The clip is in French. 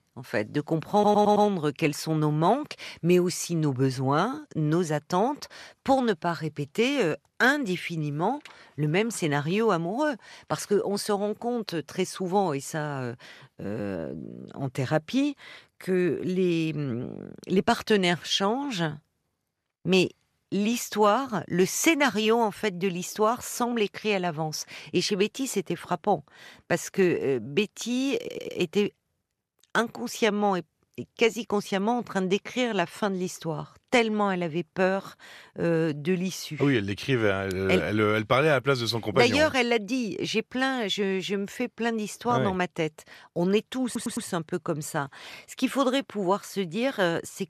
en fait, de comprendre quels sont nos manques, mais aussi nos besoins, nos attentes, pour ne pas répéter indéfiniment le même scénario amoureux. Parce qu'on se rend compte très souvent et ça euh, euh, en thérapie. Que les, les partenaires changent mais l'histoire le scénario en fait de l'histoire semble écrit à l'avance et chez Betty c'était frappant parce que Betty était inconsciemment et Quasi consciemment en train d'écrire la fin de l'histoire, tellement elle avait peur euh, de l'issue. Oui, elle l'écrivait. Elle, elle... Elle, elle parlait à la place de son compagnon. D'ailleurs, elle l'a dit. J'ai plein, je, je me fais plein d'histoires ouais. dans ma tête. On est tous un peu comme ça. Ce qu'il faudrait pouvoir se dire,